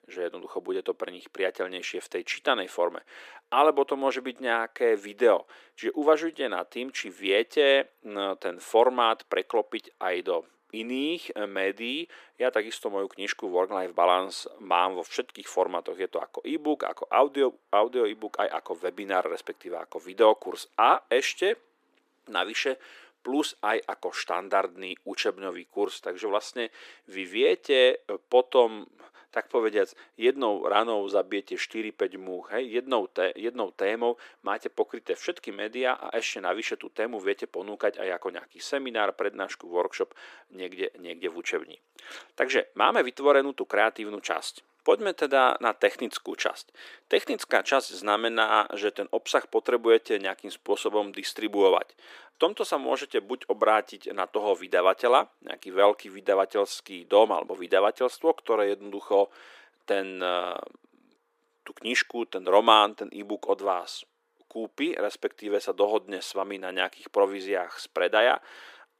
že jednoducho bude to pre nich priateľnejšie v tej čítanej forme. Alebo to môže byť nejaké video. Čiže uvažujte nad tým, či viete ten formát preklopiť aj do iných médií. Ja takisto moju knižku Work-Life Balance mám vo všetkých formátoch. Je to ako e-book, ako audio, audio e-book, aj ako webinár, respektíve ako videokurs. A ešte navyše plus aj ako štandardný učebňový kurz. Takže vlastne vy viete potom, tak povediac, jednou ranou zabijete 4-5 múch, hej, jednou, te, jednou, témou máte pokryté všetky médiá a ešte navyše tú tému viete ponúkať aj ako nejaký seminár, prednášku, workshop niekde, niekde v učebni. Takže máme vytvorenú tú kreatívnu časť. Poďme teda na technickú časť. Technická časť znamená, že ten obsah potrebujete nejakým spôsobom distribuovať. V tomto sa môžete buď obrátiť na toho vydavateľa, nejaký veľký vydavateľský dom alebo vydavateľstvo, ktoré jednoducho ten, tú knižku, ten román, ten e-book od vás kúpi, respektíve sa dohodne s vami na nejakých províziách z predaja.